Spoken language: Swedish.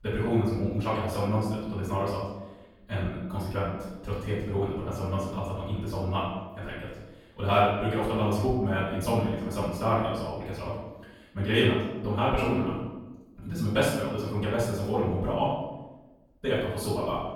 depressionen som orsakar det här sömnmönstret, utan det är snarare så att en konsekvent trötthet beroende på det här sömnmönstret, alltså att man inte somnar helt enkelt. Och det här brukar ofta blandas ihop med insomnia, liksom med sömnstörningar och så av olika slag. Men grejen är att de här personerna, det som är bäst för dem, det som funkar bäst, det som får dem att må bra, det är att de får sova